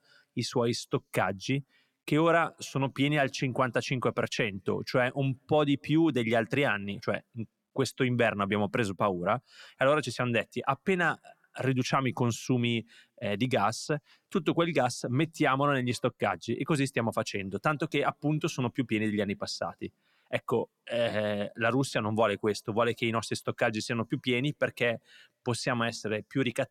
i suoi stoccaggi che ora sono pieni al 55%, cioè un po' di più degli altri anni, cioè in questo inverno abbiamo preso paura e allora ci siamo detti: appena riduciamo i consumi eh, di gas, tutto quel gas mettiamolo negli stoccaggi e così stiamo facendo, tanto che appunto sono più pieni degli anni passati. Ecco, eh, la Russia non vuole questo, vuole che i nostri stoccaggi siano più pieni perché possiamo essere più